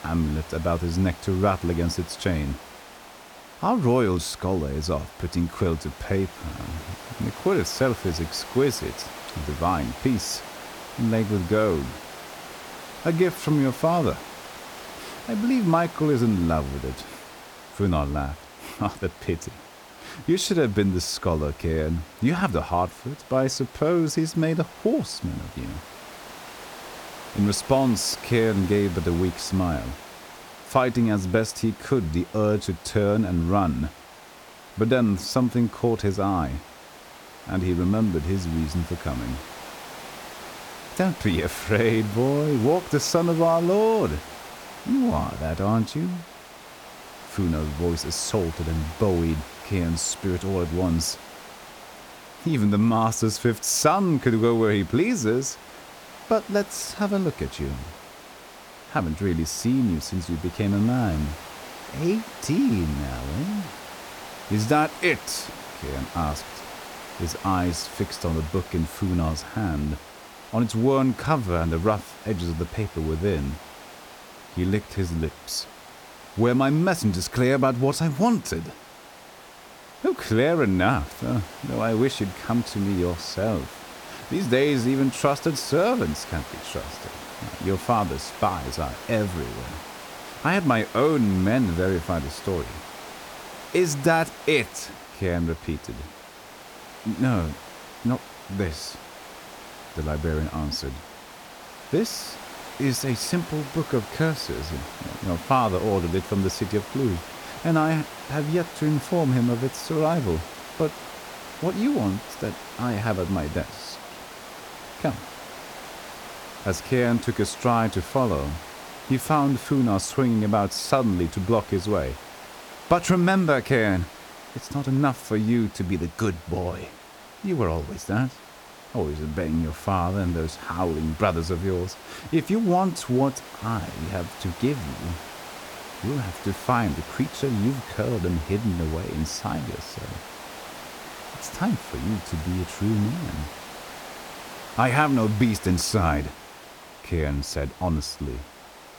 amulet about his neck to rattle against its chain. Our royal scholar is off putting quill to paper. The quill itself is exquisite, a divine piece inlaid with gold. A gift from your father. I believe Michael is in love with it. Funar laughed. What oh, a pity. You should have been the scholar, Cairn. You have the heart for it, but I suppose he's made a horseman of you. In response, Cairn gave but a weak smile, fighting as best he could the urge to turn and run. But then something caught his eye, and he remembered his reason for coming. Don't be afraid, boy! Walk the son of our lord! You are that, aren't you? Funa's voice assaulted and buoyed Cairn's spirit all at once. Even the master's fifth son could go where he pleases! But let's have a look at you. Haven't really seen you since you became a man. eighteen now, eh? Is that it? Kian asked, his eyes fixed on the book in Funar's hand, on its worn cover and the rough edges of the paper within. He licked his lips. Were my messengers clear about what I wanted? Oh clear enough, though I wish you'd come to me yourself. These days, even trusted servants can't be trusted. Now, your father's spies are everywhere. I had my own men verify the story. Is that it? Cairn repeated. No, not this. The librarian answered. This is a simple book of curses. Your father ordered it from the city of Cluj, and I have yet to inform him of its arrival. What you want that I have at my desk, come. As Cairn took a stride to follow, he found Funa swinging about suddenly to block his way. But remember, Cairn, it's not enough for you to be the good boy. You were always that, always obeying your father and those howling brothers of yours. If you want what I have to give you, you'll have to find the creature you've curled and hidden away inside yourself. It's time for you to be a true man. I have no beast inside, Cairn said honestly.